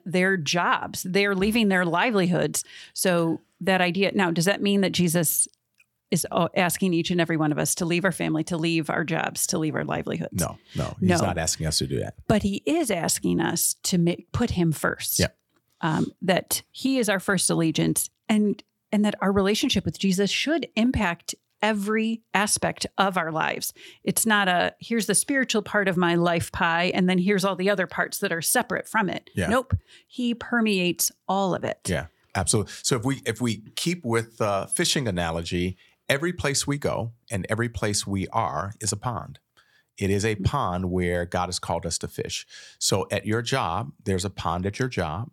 their jobs they're leaving their livelihoods so that idea now does that mean that Jesus is asking each and every one of us to leave our family, to leave our jobs, to leave our livelihoods. No, no, he's no. not asking us to do that. But he is asking us to make, put him first. Yeah. Um, that he is our first allegiance, and and that our relationship with Jesus should impact every aspect of our lives. It's not a here's the spiritual part of my life pie, and then here's all the other parts that are separate from it. Yeah. Nope, he permeates all of it. Yeah, absolutely. So if we if we keep with the uh, fishing analogy. Every place we go and every place we are is a pond. It is a mm-hmm. pond where God has called us to fish. So at your job, there's a pond at your job